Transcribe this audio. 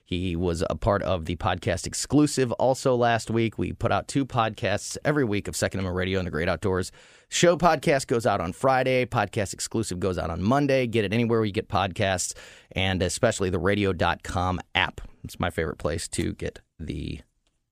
He was a part of the podcast exclusive also last week. We put out two podcasts every week of Second Amendment Radio and the Great Outdoors Show Podcast goes out on Friday. Podcast exclusive goes out on Monday. Get it anywhere where you get podcasts and especially the radio.com app. It's my favorite place to get the